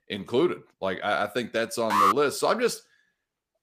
included. like I, I think that's on the list. So I'm just